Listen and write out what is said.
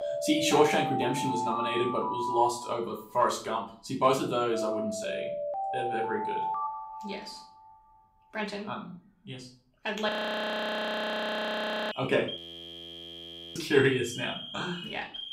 See, Shawshank Redemption was nominated, but it was lost over Forrest Gump. See, both of those, I wouldn't say they're very good. Yes. Brenton? Um, yes. I'd like Okay, curious now.